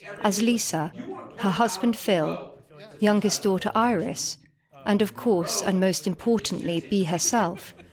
as lisa her husband phil youngest daughter iris and of course and most importantly bee herself